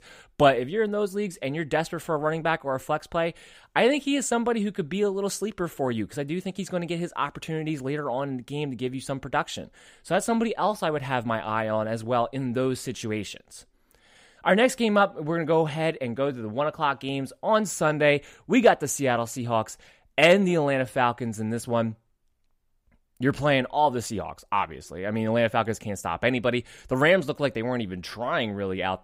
But if you're in those leagues and you're desperate for a running back or a flex play, I think he is somebody who could be a little sleeper for you because I do think he's going to get his opportunities later on in the game to give you some production. So that's somebody else I would have my eye on as well in those situations. Our next game up, we're going to go ahead and go to the one o'clock games on Sunday. We got the Seattle Seahawks. And the Atlanta Falcons in this one, you're playing all the Seahawks, obviously. I mean, the Atlanta Falcons can't stop anybody. The Rams look like they weren't even trying really out